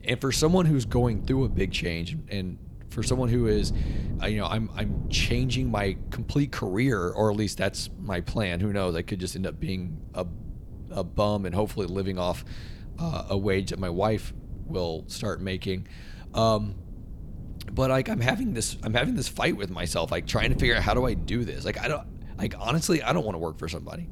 and for someone who's going through a big change and for someone who is you know i'm I'm changing my complete career or at least that's my plan who knows I could just end up being a, a bum and hopefully living off uh, a wage that my wife will start making um, but like I'm having this I'm having this fight with myself like trying to figure out how do I do this like I don't like honestly i don't want to work for somebody